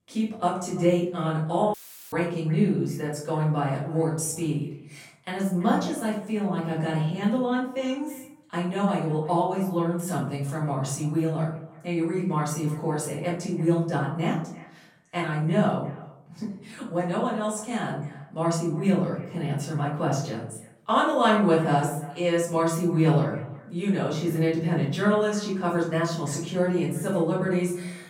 keep up to date on all breaking news that's going by at warp speed. And as much as I feel like I've got a handle on things, I know I will always learn something from Marcy Wheeler. Now, you read Marcy, of course, at emptywheel.net. And I know when no one else can, Marcy Wheeler can answer my questions. On the line with us is Marcy Wheeler. You know, she's an independent journalist, she covers national security and civil liberties.